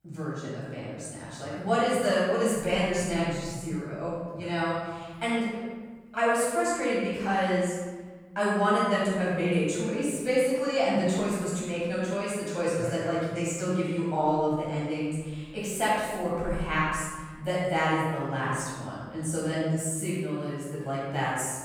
version of Bandersnatch. Like right. what is the what is Bandersnatch Zero, you right. know? And I was frustrated because i wanted them to have made a choice basically and the choice was to make no choice the choice was right. that like they still give you all of the endings except for perhaps that that is the last one and so then the signal is that like that's